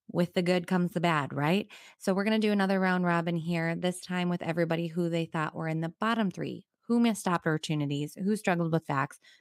with the good comes the bad, right? So we're gonna do another round robin here. This time with everybody who they thought were in the bottom three, who missed opportunities, who struggled with facts,